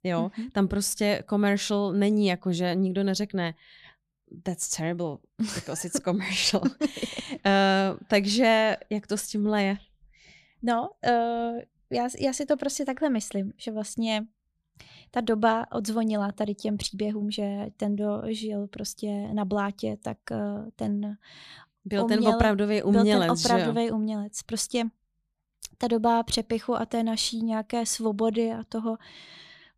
Jo? Mm-hmm. Tam prostě commercial není, jakože nikdo neřekne that's terrible, because jako it's commercial. uh, takže jak to s tímhle je? No, uh... Já, já si to prostě takhle myslím, že vlastně ta doba odzvonila tady těm příběhům, že ten, kdo žil prostě na blátě, tak ten byl umělec, ten opravdový umělec. Byl ten opravdový že? umělec. Prostě ta doba přepichu a té naší nějaké svobody a toho